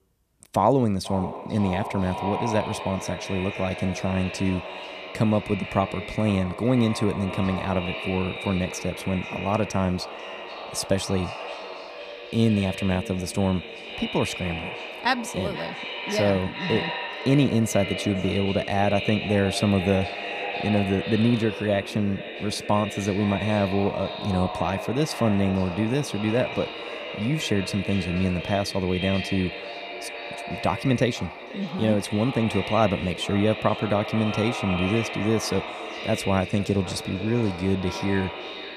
following the storm in the aftermath what does that response actually look like in trying to come up with the proper plan going into it and then coming out of it for for next steps when a lot of times especially in the aftermath of the storm people are scrambling absolutely yeah. so mm-hmm. it, any insight that you would be able to add I think there are some of the you know the, the knee-jerk reaction responses that we might have will uh, you know apply for this funding or do this or do that but you've shared some things with me in the past all the way down to, documentation. Mm-hmm. You know, it's one thing to apply but make sure you have proper documentation, do this, do this. So that's why I think it'll just be really good to hear